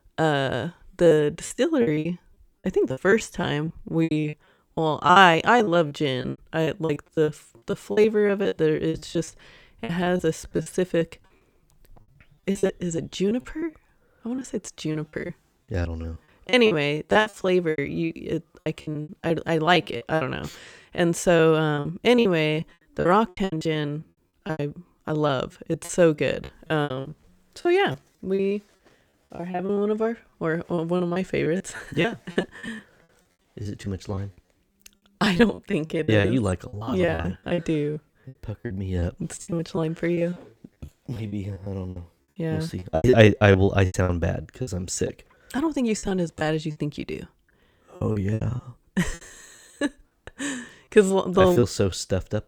uh, the distillery, I think the first time we. Well, I, I love gin. I like the f- the flavor of it. There it's just, it has a specific. Is it is it juniper? I want to say it's juniper. Yeah, I don't know. Anyway, that flavor you it, I can I, I like it. I don't know, and so um anyway, the Rocktown gin I I love. It's so good. Um, so yeah, we are having one of our or one of my favorites. Yeah, is it too much lime? I don't think it yeah, is. Yeah, you like a lot of lime. Yeah, I do. It puckered me up. It's too much lime for you. Maybe I don't know. Yeah, we'll see. I, I, I will. I sound bad because I'm sick. I don't think you sound as bad as you think you do. Oh yeah. Because I feel so stuffed up